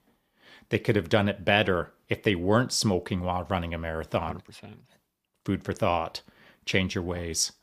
they could have done it better if they weren't smoking while running a marathon. 100%. food for thought change your ways